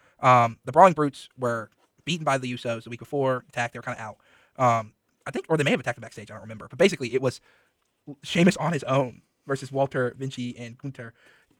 Um, the Brawling Brutes were beaten by the Usos the week before, the attacked. They were kind of out. Um, I think, or they may have attacked the backstage. I don't remember. But basically, it was Sheamus on his own. Versus Walter, Vinci, and Gunther.